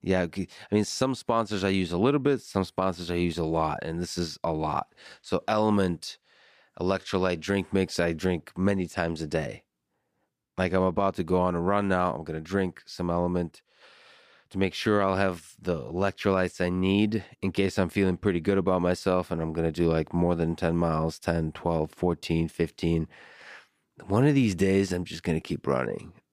yeah, I mean some sponsors I use a little bit, some sponsors I use a lot and this is a lot. So Element electrolyte drink mix I drink many times a day. Like I'm about to go on a run now, I'm going to drink some Element to make sure I'll have the electrolytes I need in case I'm feeling pretty good about myself and I'm going to do like more than 10 miles, 10, 12, 14, 15. One of these days I'm just going to keep running.